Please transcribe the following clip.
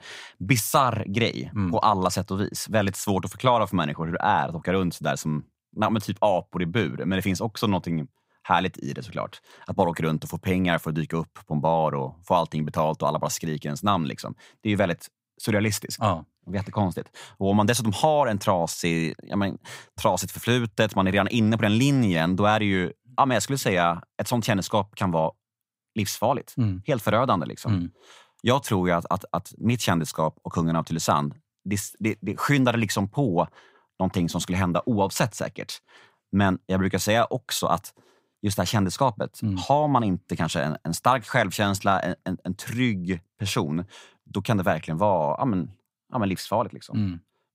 bizarr grej mm. på alla sätt och vis. Väldigt svårt att förklara för människor hur det är att åka runt sådär som na, typ apor i bur. Men det finns också något härligt i det såklart. Att bara åka runt och få pengar för att dyka upp på en bar och få allting betalt och alla bara skriker ens namn. Liksom. Det är ju väldigt Surrealistiskt. Ja. Jättekonstigt. Och om man dessutom har en trasig, jag men trasigt förflutet, man är redan inne på den linjen, då är det ju, ja, men jag skulle säga, ett sånt kändisskap kan vara livsfarligt. Mm. Helt förödande. Liksom. Mm. Jag tror ju att, att, att mitt kändisskap och kungen av Tylösand, det de, de skyndade liksom på någonting som skulle hända oavsett säkert. Men jag brukar säga också att Just det här kändisskapet. Mm. Har man inte kanske en, en stark självkänsla, en, en, en trygg person, då kan det verkligen vara ja, men, ja, men livsfarligt. Liksom. Mm.